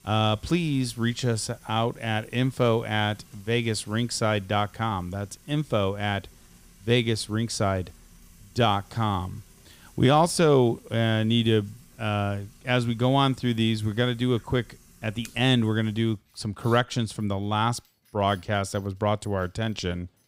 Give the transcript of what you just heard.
please reach us out at info at com. that's info at com. we also uh, need to uh, as we go on through these we're gonna do a quick at the end we're gonna do some corrections from the last broadcast that was brought to our attention